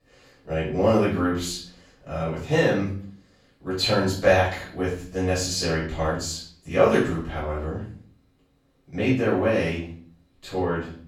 Right? One of the groups uh, with him returns back with the necessary parts. The other group, however, made their way toward